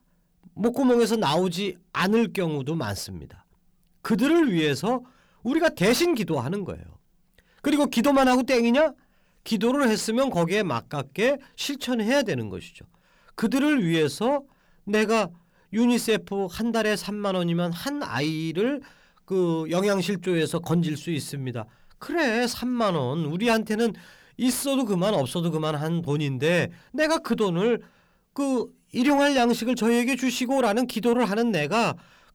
목구멍에서 나오지 않을 경우도 많습니다. 그들을 위해서 우리가 대신 기도하는 거예요. 그리고 기도만 하고 땡이냐? 기도를 했으면 거기에 맞 갖게 실천해야 되는 것이죠. 그들을 위해서 내가 유니세프 한 달에 3만원이면 한 아이를 그 영양실조에서 건질 수 있습니다. 그래, 3만원. 우리한테는 있어도 그만 없어도 그만한 돈인데 내가 그 돈을 그 일용할 양식을 저희에게 주시고라는 기도를 하는 내가